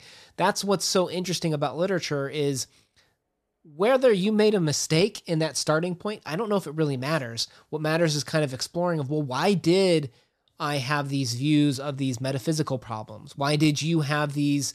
That's what's so interesting about literature is whether you made a mistake in that starting point, I don't know if it really matters. What matters is kind of exploring of well, why did I have these views of these metaphysical problems? Why did you have these